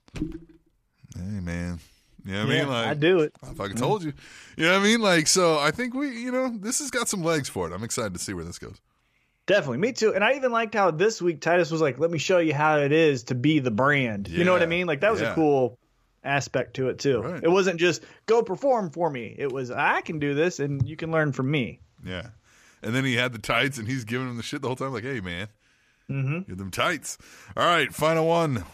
hey man you know what yeah i mean like i do it i fucking told yeah. you you know what i mean like so i think we you know this has got some legs for it i'm excited to see where this goes Definitely. Me too. And I even liked how this week Titus was like, let me show you how it is to be the brand. Yeah. You know what I mean? Like that was yeah. a cool aspect to it too. Right. It wasn't just go perform for me. It was I can do this and you can learn from me. Yeah. And then he had the tights and he's giving them the shit the whole time. Like, hey man, mm-hmm. give them tights. All right, final one.